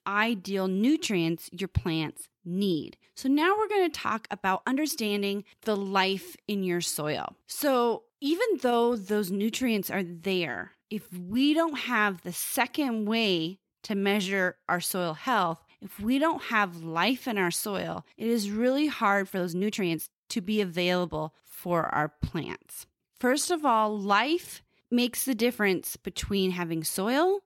ideal nutrients your plants need. So now we're going to talk about understanding the life in your soil. So even though those nutrients are there, if we don't have the second way to measure our soil health, if we don't have life in our soil, it is really hard for those nutrients to be available for our plants. First of all, life makes the difference between having soil